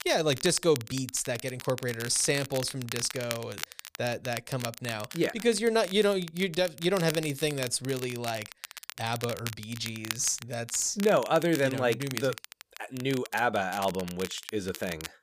yeah like disco beats that get incorporated or samples from disco that that come up now yeah because you're not you know you def- you don't have anything that's really like Abba or BG's that's no other than you know, like new the new Abba album which is a thing.